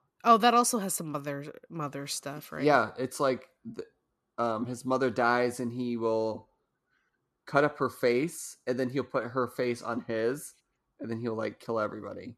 Oh, that also has some mother mother stuff right? Yeah, it's like the, um his mother dies and he will cut up her face and then he'll put her face on his and then he'll like kill everybody.